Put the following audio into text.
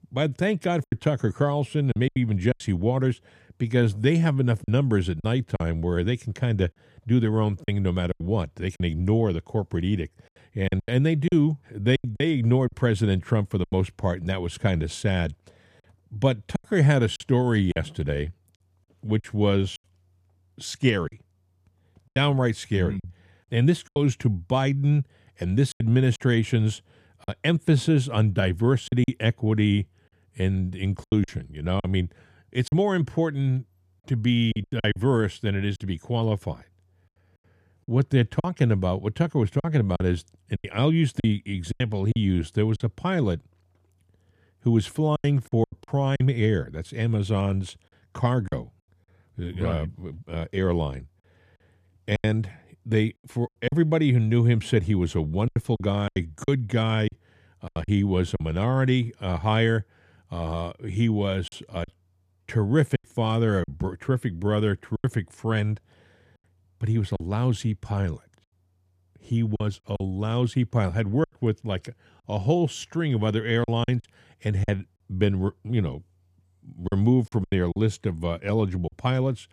But thank God for Tucker Carlson and maybe even Jesse Waters because they have enough numbers at nighttime where they can kind of do their own thing, no matter what. They can ignore the corporate edict, and and they do. They they ignored President Trump for the most part, and that was kind of sad. But Tucker had a story yesterday which was scary, downright scary. Mm-hmm. And this goes to Biden and this administration's uh, emphasis on diversity, equity, and inclusion. You know, I mean, it's more important to be diverse than it is to be qualified. What they're talking about, what Tucker was talking about, is, and I'll use the example he used, there was a pilot. Who was flying for Prime Air? That's Amazon's cargo uh, right. uh, airline. And they, for everybody who knew him, said he was a wonderful guy, good guy. Uh, he was a minority uh, hire. Uh, he was a terrific father, a terrific brother, terrific friend. But he was a lousy pilot. He was a lousy pilot. Had worked with like a, a whole string of other airlines and had been you know, removed from their list of uh, eligible pilots,